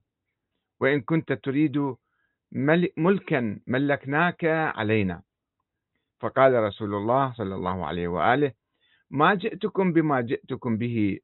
وان كنت تريد ملكا ملكناك علينا. فقال رسول الله صلى الله عليه واله: ما جئتكم بما جئتكم به